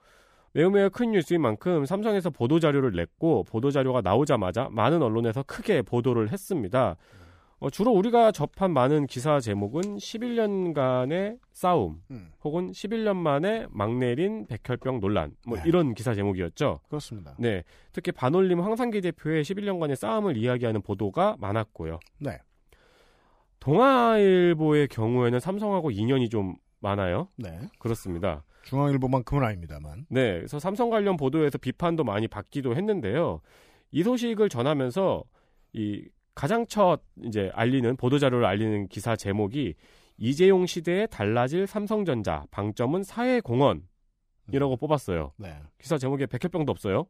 매우 매우 큰 뉴스인 만큼 삼성에서 보도자료를 냈고 보도자료가 나오자마자 많은 언론에서 크게 보도를 했습니다. 어, 주로 우리가 접한 많은 기사 제목은 11년간의 싸움, 음. 혹은 11년만에 막내린 백혈병 논란, 뭐 네. 이런 기사 제목이었죠. 그렇습니다. 네. 특히 반올림 황상기 대표의 11년간의 싸움을 이야기하는 보도가 많았고요. 네. 동아일보의 경우에는 삼성하고 인연이 좀 많아요. 네. 그렇습니다. 중앙일보만큼은 아닙니다만. 네. 그래서 삼성 관련 보도에서 비판도 많이 받기도 했는데요. 이 소식을 전하면서, 이, 가장 첫, 이제, 알리는, 보도자료를 알리는 기사 제목이, 이재용 시대에 달라질 삼성전자, 방점은 사회공헌, 이라고 뽑았어요. 네. 기사 제목에 백혈병도 없어요?